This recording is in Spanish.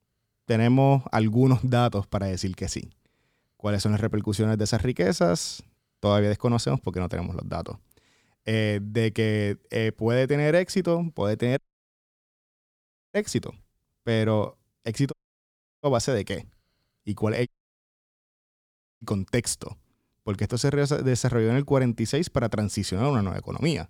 tenemos algunos datos para decir que sí. ¿Cuáles son las repercusiones de esas riquezas? Todavía desconocemos porque no tenemos los datos. Eh, de que eh, puede tener éxito, puede tener éxito, pero éxito a base de qué? ¿Y cuál es el contexto? Porque esto se re- desarrolló en el 46 para transicionar a una nueva economía.